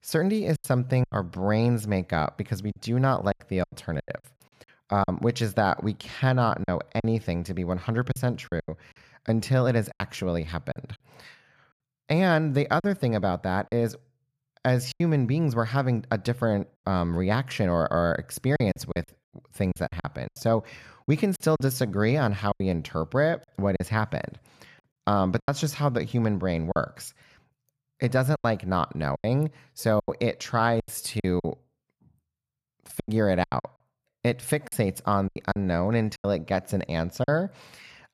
Certainty is something our brains make up because we do not like the alternative, um, which is that we cannot know anything to be one hundred percent true until it has actually happened. And the other thing about that is, as human beings, we're having a different um, reaction or, or experience with things that happen. So we can still disagree on how we interpret what has happened. Um, but that's just how the human brain works. It doesn't like not knowing. So it tries to figure it out, it fixates on the unknown until it gets an answer.